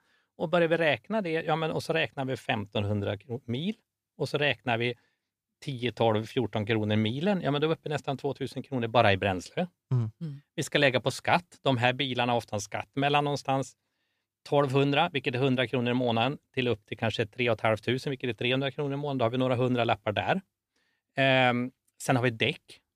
och Börjar vi räkna det, ja, men, och så räknar vi 1500 mil och så räknar vi 10, 12, 14 kronor milen, ja men då är det uppe nästan 2 000 kronor bara i bränsle. Mm. Vi ska lägga på skatt. De här bilarna har ofta skatt mellan någonstans 1200, vilket är 100 kronor i månaden, till upp till kanske 3 500, vilket är 300 kronor i månaden. Då har vi några hundra lappar där. Sen har vi däck.